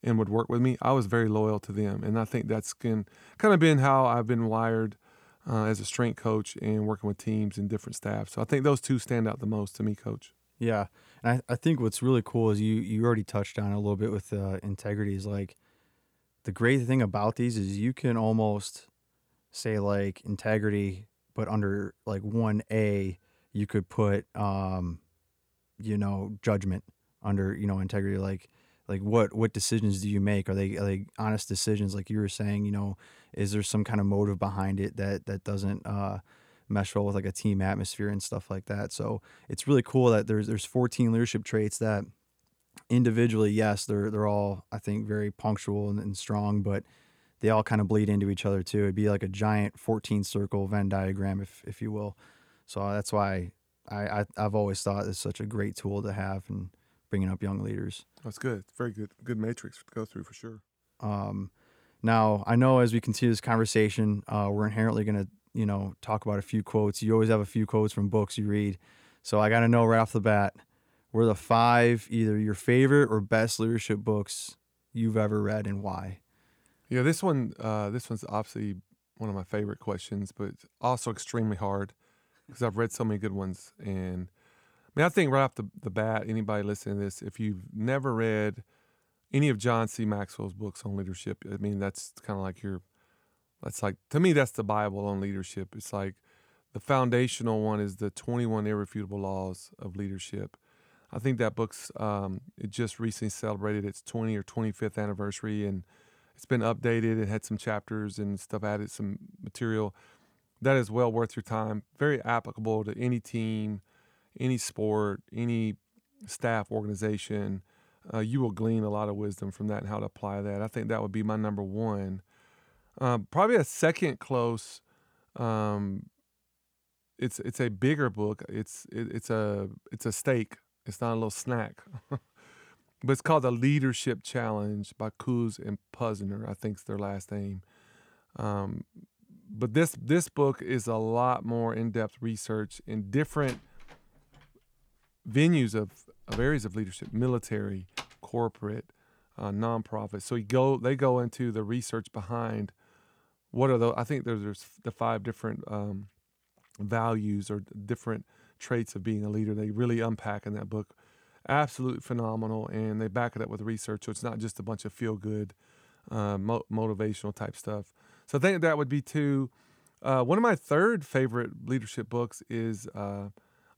and would work with me i was very loyal to them and i think that's been, kind of been how i've been wired uh, as a strength coach and working with teams and different staff so i think those two stand out the most to me coach yeah and I, I think what's really cool is you you already touched on it a little bit with uh, integrity is like the great thing about these is you can almost say like integrity but under like one a you could put um you know judgment under you know integrity like like what what decisions do you make are they like honest decisions like you were saying you know is there some kind of motive behind it that that doesn't uh mesh well with like a team atmosphere and stuff like that so it's really cool that there's there's 14 leadership traits that individually yes they're, they're all i think very punctual and, and strong but they all kind of bleed into each other too it'd be like a giant 14 circle venn diagram if, if you will so that's why I, I, i've always thought it's such a great tool to have in bringing up young leaders that's good very good, good matrix to go through for sure um, now i know as we continue this conversation uh, we're inherently going to you know talk about a few quotes you always have a few quotes from books you read so i got to know right off the bat were the five either your favorite or best leadership books you've ever read and why? Yeah, this one, uh, this one's obviously one of my favorite questions, but also extremely hard because I've read so many good ones. And I mean, I think right off the, the bat, anybody listening to this, if you've never read any of John C. Maxwell's books on leadership, I mean, that's kind of like your, that's like, to me, that's the Bible on leadership. It's like the foundational one is the 21 Irrefutable Laws of Leadership. I think that book's um, it just recently celebrated its twenty or twenty-fifth anniversary, and it's been updated. It had some chapters and stuff added, some material that is well worth your time. Very applicable to any team, any sport, any staff organization. Uh, you will glean a lot of wisdom from that and how to apply that. I think that would be my number one. Um, probably a second close. Um, it's it's a bigger book. It's it, it's a it's a stake. It's not a little snack, but it's called the Leadership Challenge by Kuz and Puzner. I think is their last name. Um, but this this book is a lot more in depth research in different venues of, of areas of leadership: military, corporate, uh, nonprofit. So go, they go into the research behind what are the I think there's the five different um, values or different traits of being a leader they really unpack in that book absolutely phenomenal and they back it up with research so it's not just a bunch of feel good uh, mo- motivational type stuff so i think that would be two uh, one of my third favorite leadership books is uh,